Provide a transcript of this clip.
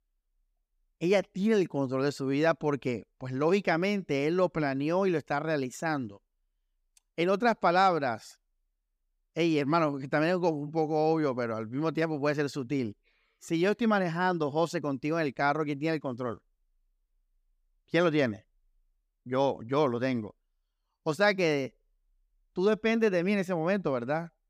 ella tiene el control de su vida porque, pues lógicamente, él lo planeó y lo está realizando. En otras palabras, hey hermano, que también es un poco obvio, pero al mismo tiempo puede ser sutil. Si yo estoy manejando, José, contigo en el carro, ¿quién tiene el control? ¿Quién lo tiene? Yo, yo lo tengo. O sea que tú dependes de mí en ese momento, ¿verdad?